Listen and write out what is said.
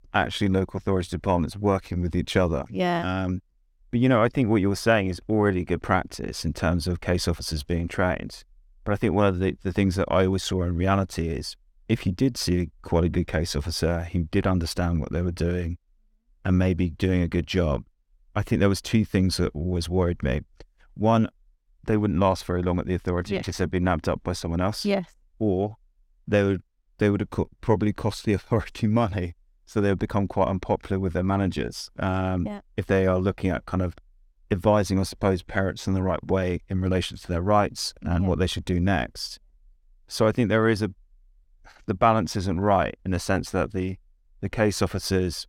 actually local authority departments working with each other. Yeah. Um, but you know, I think what you were saying is already good practice in terms of case officers being trained. But I think one of the, the things that I always saw in reality is if you did see a quite a good case officer who did understand what they were doing, and maybe doing a good job, I think there was two things that always worried me one they wouldn't last very long at the authority because yes. they'd be nabbed up by someone else yes or they would they would have co- probably cost the authority money so they would become quite unpopular with their managers um yeah. if they are looking at kind of advising I suppose parents in the right way in relation to their rights and yeah. what they should do next so i think there is a the balance isn't right in the sense that the, the case officers